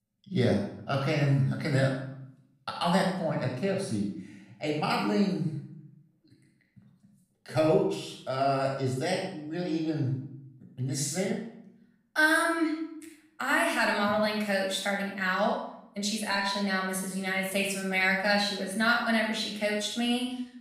Yeah. Okay. And, okay. Now, on that point, Kelsey, a modeling coach, uh, is that really even necessary? um i had a modeling coach starting out and she's actually now mrs united states of america she was not whenever she coached me